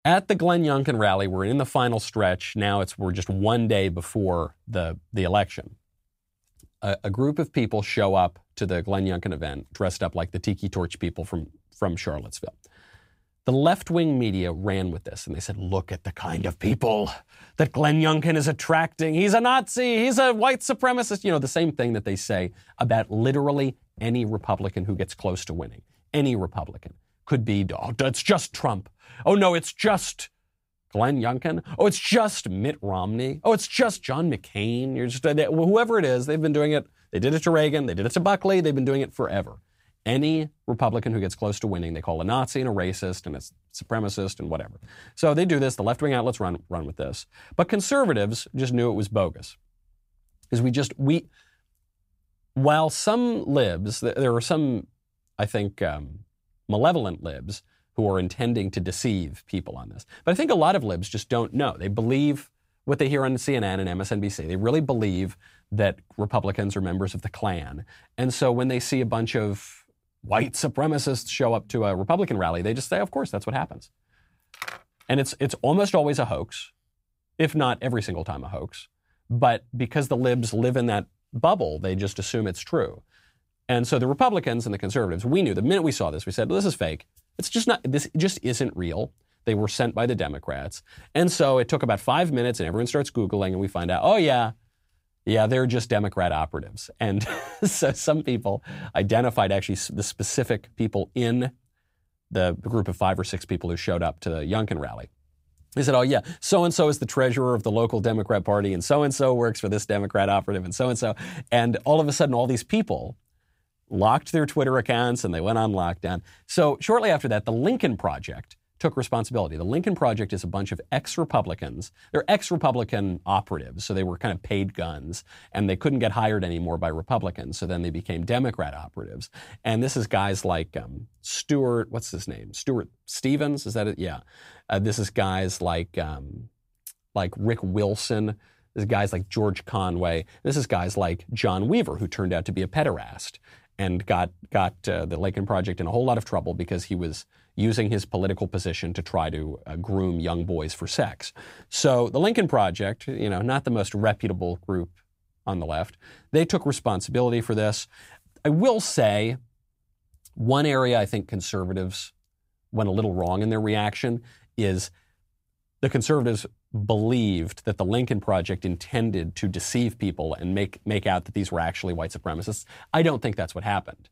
At the Glenn Youngkin rally, we're in the final stretch. Now, it's, we're just one day before the, the election. A group of people show up to the Glenn Youngkin event dressed up like the Tiki Torch people from, from Charlottesville. The left wing media ran with this and they said, Look at the kind of people that Glenn Youngkin is attracting. He's a Nazi. He's a white supremacist. You know, the same thing that they say about literally any Republican who gets close to winning. Any Republican could be, Oh, it's just Trump. Oh, no, it's just. Glenn Youngkin? Oh, it's just Mitt Romney. Oh, it's just John McCain. You're just they, well, whoever it is. They've been doing it. They did it to Reagan. They did it to Buckley. They've been doing it forever. Any Republican who gets close to winning, they call a Nazi and a racist and a supremacist and whatever. So they do this. The left wing outlets run, run with this. But conservatives just knew it was bogus. Is we just we while some libs, there are some I think um, malevolent libs. Who are intending to deceive people on this? But I think a lot of libs just don't know. They believe what they hear on CNN and MSNBC. They really believe that Republicans are members of the Klan, and so when they see a bunch of white supremacists show up to a Republican rally, they just say, "Of course, that's what happens." And it's it's almost always a hoax, if not every single time a hoax. But because the libs live in that bubble, they just assume it's true. And so the Republicans and the conservatives, we knew the minute we saw this, we said, well, "This is fake." It's just not, this just isn't real. They were sent by the Democrats. And so it took about five minutes, and everyone starts Googling, and we find out, oh, yeah, yeah, they're just Democrat operatives. And so some people identified actually the specific people in the group of five or six people who showed up to the Youngkin rally. They said, oh, yeah, so and so is the treasurer of the local Democrat party, and so and so works for this Democrat operative, and so and so. And all of a sudden, all these people locked their twitter accounts and they went on lockdown so shortly after that the lincoln project took responsibility the lincoln project is a bunch of ex-republicans they're ex-republican operatives so they were kind of paid guns and they couldn't get hired anymore by republicans so then they became democrat operatives and this is guys like um, stuart what's his name stuart stevens is that it yeah uh, this is guys like, um, like rick wilson this is guys like george conway this is guys like john weaver who turned out to be a pederast and got, got uh, the Lincoln Project in a whole lot of trouble because he was using his political position to try to uh, groom young boys for sex. So, the Lincoln Project, you know, not the most reputable group on the left, they took responsibility for this. I will say one area I think conservatives went a little wrong in their reaction is. The conservatives believed that the Lincoln Project intended to deceive people and make make out that these were actually white supremacists. I don't think that's what happened.